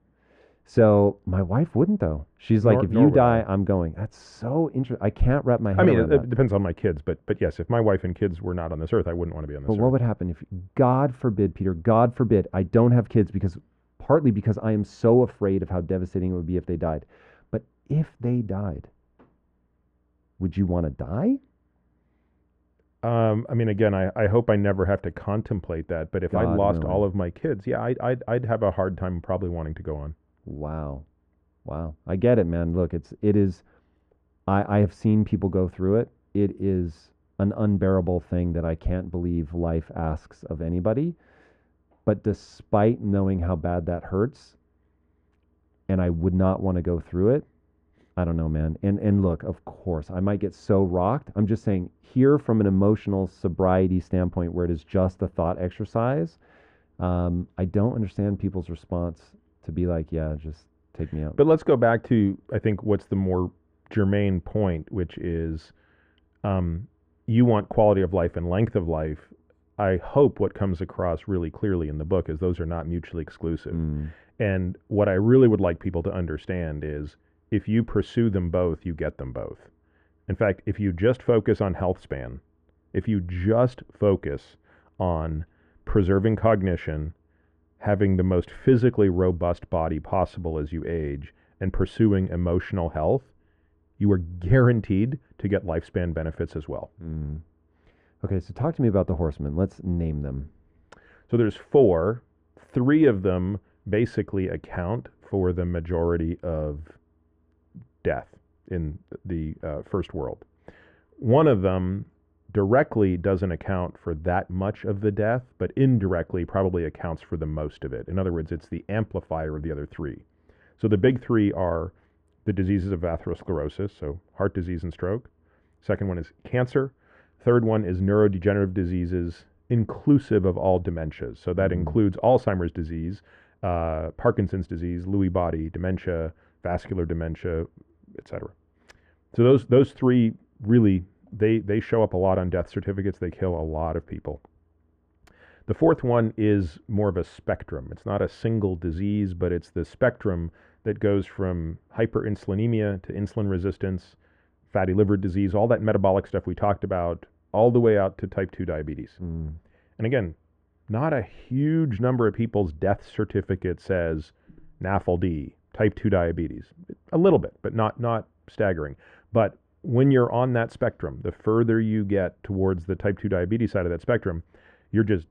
So my wife wouldn't though. She's nor, like, if you die, I. I'm going. That's so interesting. I can't wrap my head. I mean, around it, it that. depends on my kids. But but yes, if my wife and kids were not on this earth, I wouldn't want to be on this but earth. But what would happen if God forbid, Peter? God forbid, I don't have kids because partly because I am so afraid of how devastating it would be if they died. But if they died, would you want to die? Um, I mean again I, I hope I never have to contemplate that but if God, I lost really. all of my kids yeah i I'd, I'd, I'd have a hard time probably wanting to go on wow wow I get it man look it's it is i I have seen people go through it it is an unbearable thing that I can't believe life asks of anybody but despite knowing how bad that hurts and I would not want to go through it I don't know, man, and and look, of course, I might get so rocked. I'm just saying here from an emotional sobriety standpoint, where it is just a thought exercise. Um, I don't understand people's response to be like, yeah, just take me out. But let's go back to I think what's the more germane point, which is um, you want quality of life and length of life. I hope what comes across really clearly in the book is those are not mutually exclusive. Mm. And what I really would like people to understand is. If you pursue them both, you get them both. In fact, if you just focus on health span, if you just focus on preserving cognition, having the most physically robust body possible as you age, and pursuing emotional health, you are guaranteed to get lifespan benefits as well. Mm. Okay, so talk to me about the horsemen. Let's name them. So there's four, three of them basically account for the majority of. Death in the uh, first world. One of them directly doesn't account for that much of the death, but indirectly probably accounts for the most of it. In other words, it's the amplifier of the other three. So the big three are the diseases of atherosclerosis, so heart disease and stroke. Second one is cancer. Third one is neurodegenerative diseases, inclusive of all dementias. So that includes Alzheimer's disease, uh, Parkinson's disease, Lewy body, dementia, vascular dementia et cetera. So those, those three really, they, they show up a lot on death certificates. They kill a lot of people. The fourth one is more of a spectrum. It's not a single disease, but it's the spectrum that goes from hyperinsulinemia to insulin resistance, fatty liver disease, all that metabolic stuff we talked about, all the way out to type 2 diabetes. Mm. And again, not a huge number of people's death certificate says NAFLD. Type two diabetes, a little bit, but not not staggering. But when you're on that spectrum, the further you get towards the type two diabetes side of that spectrum, you're just